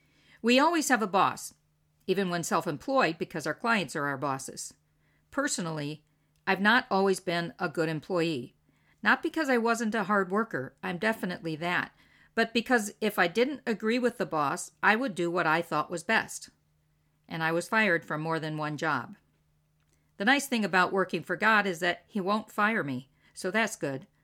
We always have a boss, even when self employed, because our clients are our bosses. Personally, I've not always been a good employee. Not because I wasn't a hard worker, I'm definitely that, but because if I didn't agree with the boss, I would do what I thought was best. And I was fired from more than one job. The nice thing about working for God is that He won't fire me, so that's good.